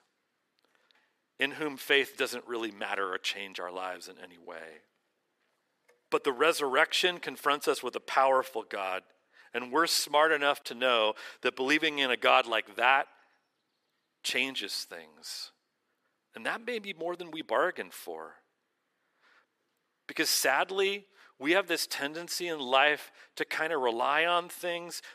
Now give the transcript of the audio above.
in whom faith doesn't really matter or change our lives in any way. But the resurrection confronts us with a powerful God, and we're smart enough to know that believing in a God like that changes things. And that may be more than we bargain for. Because sadly, we have this tendency in life to kind of rely on things